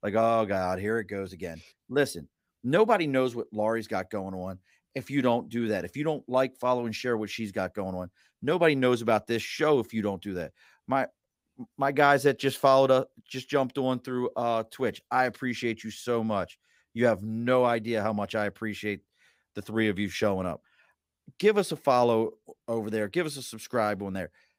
oh god here it goes again listen nobody knows what laurie's got going on if you don't do that if you don't like follow and share what she's got going on nobody knows about this show if you don't do that my my guys that just followed up just jumped on through uh, twitch i appreciate you so much you have no idea how much i appreciate the three of you showing up Give us a follow over there. Give us a subscribe on there.